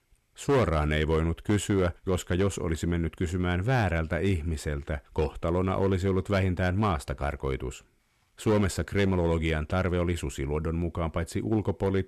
Suoraan ei voinut kysyä, koska jos olisi mennyt kysymään väärältä ihmiseltä, kohtalona olisi ollut vähintään maasta karkoitus. Suomessa kremologian tarve oli susiluodon mukaan paitsi